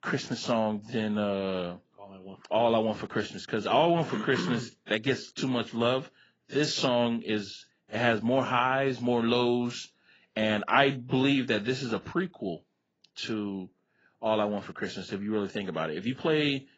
Christmas song than uh I want all i want for christmas cuz all i want for christmas that gets too much love this song is it has more highs more lows and i believe that this is a prequel to all i want for christmas if you really think about it if you play